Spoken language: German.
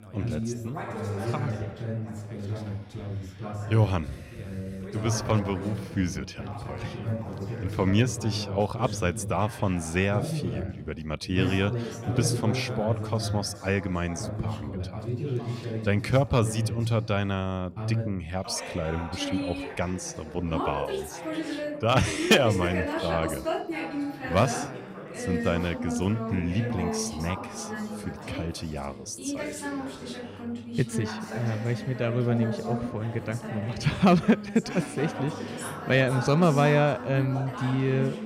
und letzten Frage. Johann, du bist von Beruf Physiotherapeut. Informierst dich auch abseits davon sehr viel über die Materie und bist vom Sportkosmos allgemein super angetan. Dein Körper sieht unter deiner dicken Herbstkleidung bestimmt auch ganz wunderbar aus. Daher meine Frage. Was sind deine gesunden Lieblingssnacks? für die kalte Jahreszeit. Witzig, äh, weil ich mir darüber nämlich auch vorhin Gedanken gemacht habe. Tatsächlich, weil ja im Sommer war ja ähm, die